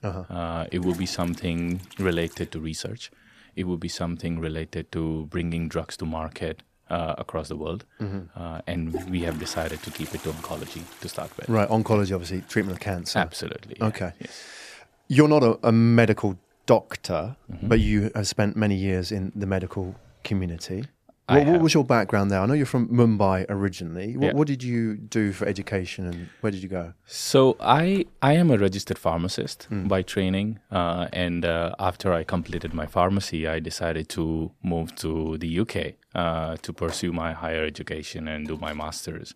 Uh, it would be something related to research. It would be something related to bringing drugs to market uh, across the world. Mm-hmm. Uh, and we have decided to keep it to oncology to start with. Right, oncology, obviously, treatment of cancer. Absolutely. Okay. Yeah. Yes. You're not a, a medical doctor, mm-hmm. but you have spent many years in the medical community. I what have. was your background there i know you're from mumbai originally what, yeah. what did you do for education and where did you go so i, I am a registered pharmacist mm. by training uh, and uh, after i completed my pharmacy i decided to move to the uk uh, to pursue my higher education and do my masters